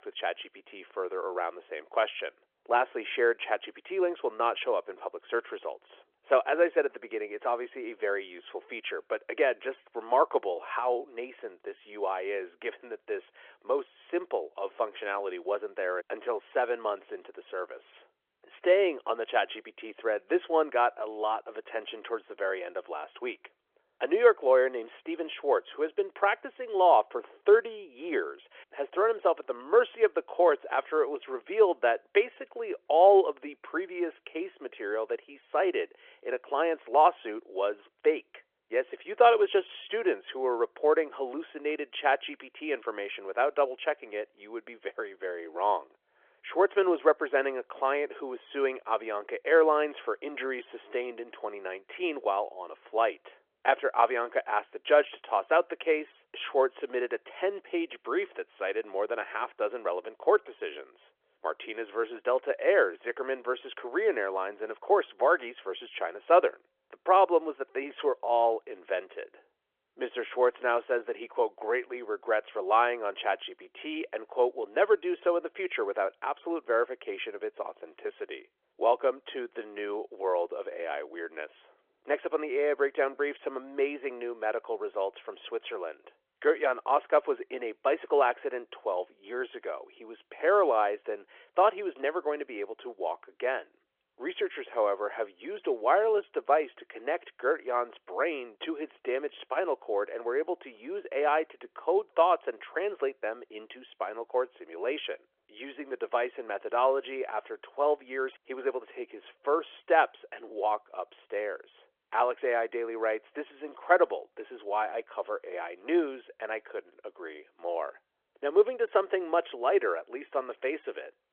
with ChatGPT further around the same question. Lastly, shared ChatGPT links will not show up in public search results. So as I said at the beginning it's obviously a very useful feature but again just remarkable how nascent this UI is given that this most simple of functionality wasn't there until 7 months into the service. Staying on the ChatGPT thread this one got a lot of attention towards the very end of last week a new york lawyer named steven schwartz who has been practicing law for 30 years has thrown himself at the mercy of the courts after it was revealed that basically all of the previous case material that he cited in a client's lawsuit was fake yes if you thought it was just students who were reporting hallucinated chat gpt information without double-checking it you would be very very wrong schwartzman was representing a client who was suing avianca airlines for injuries sustained in 2019 while on a flight after Avianca asked the judge to toss out the case, Schwartz submitted a 10-page brief that cited more than a half dozen relevant court decisions: Martinez versus Delta Air, Zickerman versus Korean Airlines, and of course, Varghese versus China Southern. The problem was that these were all invented. Mr. Schwartz now says that he quote greatly regrets relying on ChatGPT and quote will never do so in the future without absolute verification of its authenticity. Welcome to the new world of AI weirdness next up on the ai breakdown brief some amazing new medical results from switzerland gertjan oskaf was in a bicycle accident 12 years ago he was paralyzed and thought he was never going to be able to walk again researchers however have used a wireless device to connect gertjan's brain to his damaged spinal cord and were able to use ai to decode thoughts and translate them into spinal cord simulation using the device and methodology after 12 years he was able to take his first steps and walk upstairs Alex AI Daily writes This is incredible. This is why I cover AI news and I couldn't agree more. Now moving to something much lighter at least on the face of it.